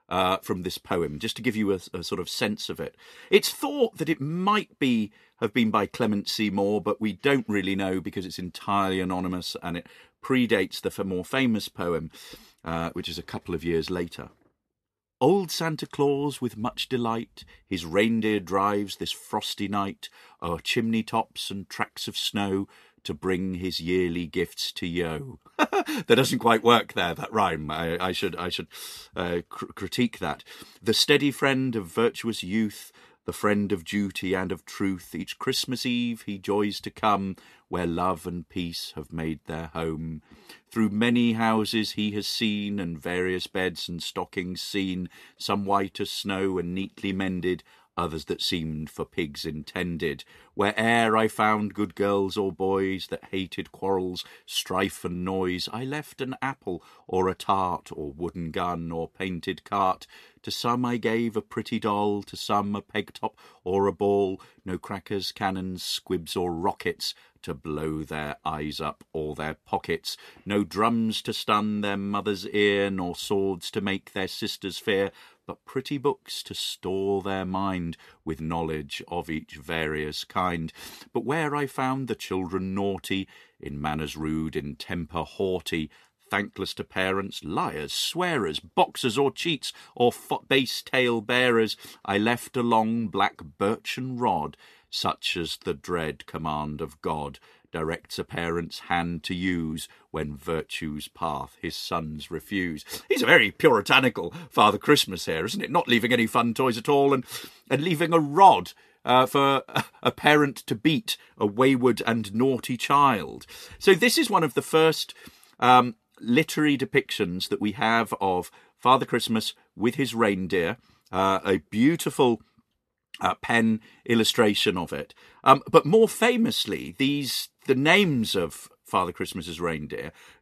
Uh, from this poem, just to give you a, a sort of sense of it. It's thought that it might be have been by Clement Seymour, but we don't really know because it's entirely anonymous and it predates the more famous poem, uh, which is a couple of years later. Old Santa Claus, with much delight, his reindeer drives this frosty night, o'er chimney tops and tracks of snow. To bring his yearly gifts to yo, that doesn't quite work there. That rhyme, I, I should, I should uh, cr- critique that. The steady friend of virtuous youth, the friend of duty and of truth. Each Christmas Eve he joys to come where love and peace have made their home. Through many houses he has seen, and various beds and stockings seen, some white as snow and neatly mended. Others that seemed for pigs intended, where'er I found good girls or boys that hated quarrels, strife and noise, I left an apple or a tart or wooden gun or painted cart. To some I gave a pretty doll; to some a peg top or a ball. No crackers, cannons, squibs or rockets to blow their eyes up or their pockets. No drums to stun their mother's ear, nor swords to make their sisters fear. But pretty books to store their mind with knowledge of each various kind. But where I found the children naughty, in manners rude, in temper haughty, thankless to parents, liars, swearers, boxers or cheats, or fo- base tale-bearers, I left a long black birchen rod such as the dread command of God. Directs a parent's hand to use when virtue's path his sons refuse. He's a very puritanical Father Christmas here, isn't it? Not leaving any fun toys at all, and and leaving a rod uh, for a parent to beat a wayward and naughty child. So this is one of the first um, literary depictions that we have of Father Christmas with his reindeer. Uh, a beautiful uh, pen illustration of it. Um, but more famously, these. The names of Father Christmas's reindeer